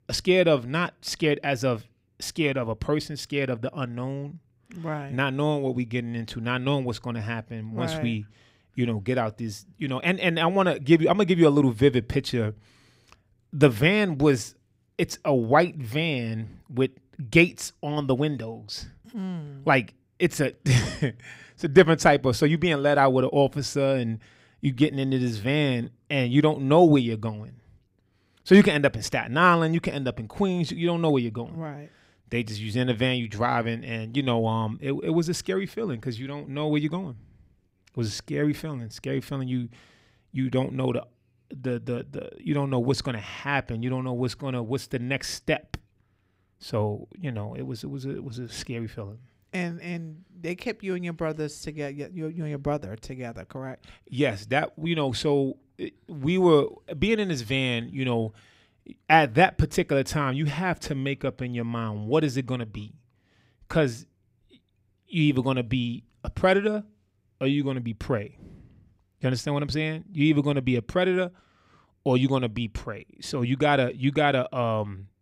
scared of not scared as of scared of a person, scared of the unknown. Right, not knowing what we're getting into not knowing what's going to happen once right. we you know get out this you know and and i want to give you i'm gonna give you a little vivid picture the van was it's a white van with gates on the windows mm. like it's a it's a different type of so you're being let out with an officer and you're getting into this van and you don't know where you're going so you can end up in staten island you can end up in queens you don't know where you're going right they just use in the van. You driving, and you know, um it, it was a scary feeling because you don't know where you're going. It was a scary feeling. Scary feeling. You, you don't know the, the, the, the You don't know what's going to happen. You don't know what's going to. What's the next step? So you know, it was it was it was a, it was a scary feeling. And and they kept you and your brothers together. You, you and your brother together, correct? Yes, that you know. So we were being in this van, you know at that particular time you have to make up in your mind what is it gonna be because you're either gonna be a predator or you're gonna be prey you understand what I'm saying you're either gonna be a predator or you're gonna be prey so you gotta you gotta um,